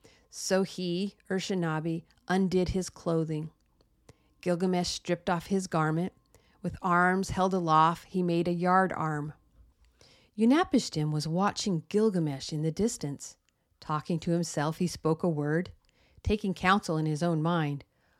So he, Urshanabi, undid his clothing. Gilgamesh stripped off his garment, with arms held aloft he made a yard arm. Eunapishtim was watching Gilgamesh in the distance. Talking to himself he spoke a word, taking counsel in his own mind,